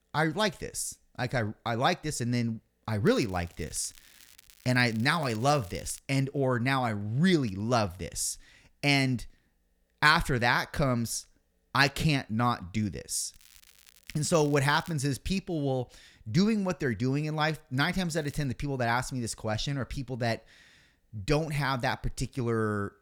I like this. Like i I like this, and then I really like this, and I now I love this, and or now I really love this, and after that comes, I can't not do this, and so what happens is people will doing what they're doing in life nine times out of ten the people that ask me this question are people that don't have that particular